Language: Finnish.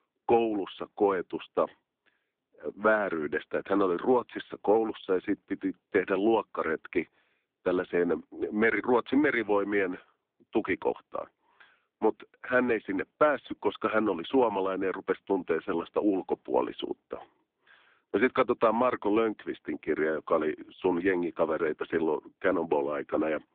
koulussa koetusta vääryydestä, että hän oli Ruotsissa koulussa ja sitten piti tehdä luokkaretki tällaiseen meri, Ruotsin merivoimien tukikohtaan. Mutta hän ei sinne päässyt, koska hän oli suomalainen ja rupesi tuntea sellaista ulkopuolisuutta. No sitten katsotaan Marko lönkvistin kirja, joka oli sun jengikavereita silloin Cannonball-aikana. Ja,